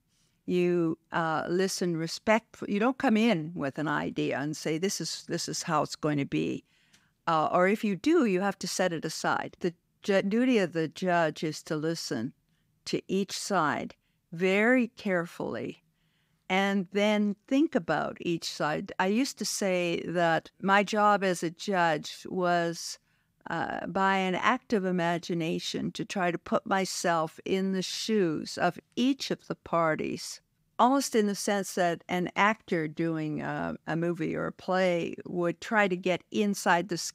You uh, listen respectfully. You don't come in with an idea and say, "This is this is how it's going to be." Uh, or if you do, you have to set it aside. The ju- duty of the judge is to listen to each side very carefully and then think about each side. I used to say that my job as a judge was uh, by an act of imagination to try to put myself in the shoes of each of the parties. Almost in the sense that an actor doing a, a movie or a play would try to get inside the